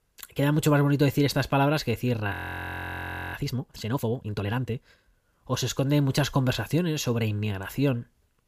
queda mucho más bonito decir estas palabras que decir racismo, xenófobo, intolerante, o se esconde en muchas conversaciones sobre inmigración.